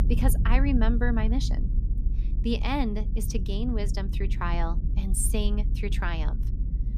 Because I remember my mission the end is to gain wisdom through trial and sing through triumph.